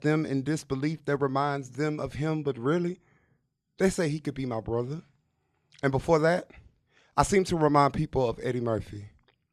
them in disbelief that reminds them of him, but really, they say he could be my brother. And before that, I seem to remind people of Eddie Murphy.